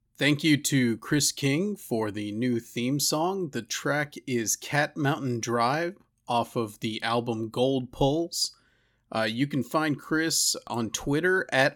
thank you to chris king for the new theme song the track is cat mountain drive off of the album gold pulls uh, you can find chris on twitter at